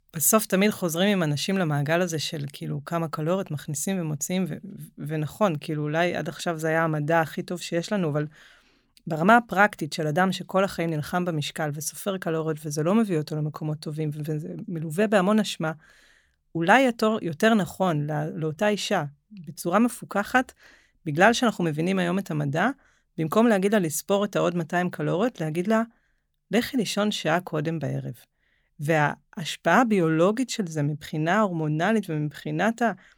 בסוף תמיד חוזרים עם אנשים למעגל הזה של כאילו כמה קלוריות, מכניסים ומוציאים, ו- ו- ונכון, כאילו אולי עד עכשיו זה היה המדע הכי טוב שיש לנו, אבל ברמה הפרקטית של אדם שכל החיים נלחם במשקל וסופר קלוריות וזה לא מביא אותו למקומות טובים וזה ו- מלווה בהמון אשמה, אולי יותר נכון לאותה אישה בצורה מפוקחת, בגלל שאנחנו מבינים היום את המדע, במקום להגיד לה לספור את העוד 200 קלוריות, להגיד לה, לכי לישון שעה קודם בערב. וההשפעה הביולוגית של זה מבחינה הורמונלית ומבחינת